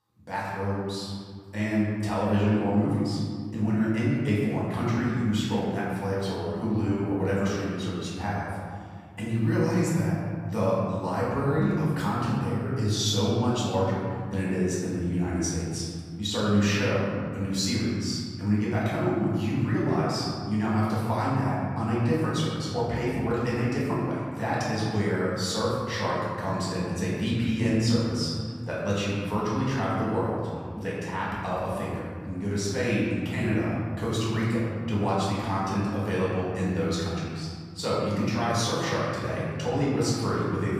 bathrobes. And television or movies. And when you're in a foreign country, you scroll Netflix or Hulu or whatever streaming service you have, and you realize that the library of content there is so much larger than it is in the United States. You start a new show, a new series, and when you get back home, you realize. You now have to find that on a different service or pay for it in a different way. That is where Surfshark comes in. It's a VPN service that lets you virtually travel the world with a tap of a finger. You can go to Spain, Canada, Costa Rica to watch the content available in those countries. So you can try Surfshark today, totally risk free with a